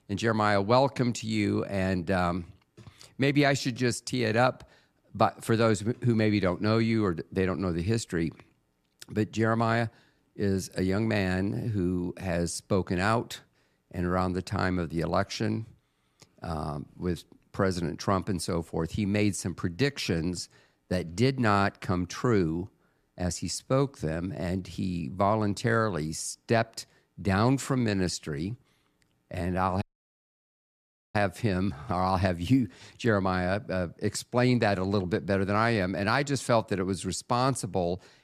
And Jeremiah, welcome to you. And um, maybe I should just tee it up. But for those who maybe don't know you or they don't know the history, but Jeremiah is a young man who has spoken out and around the time of the election um, with President Trump and so forth, he made some predictions that did not come true as he spoke them and he voluntarily stepped down from ministry and i'll have him or i'll have you jeremiah uh, explain that a little bit better than i am and i just felt that it was responsible